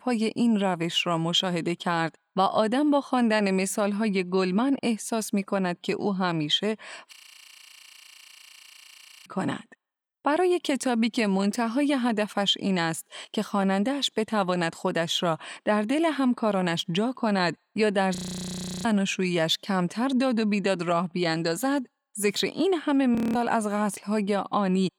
این روش را مشاهده کرد و آدم با خواندن مثال های گلمن احساس می کند که او همیشه فقط کند. برای کتابی که منتهای هدفش این است که اش بتواند خودش را در دل همکارانش جا کند یا در زن و کمتر داد و بیداد راه بیاندازد، ذکر این همه مثال از غسل های آنی